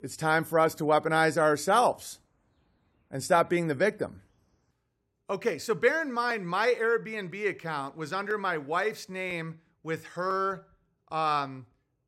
it's time for us to weaponize ourselves and stop being the victim. Okay, so bear in mind my Airbnb account was under my wife's name with her, um,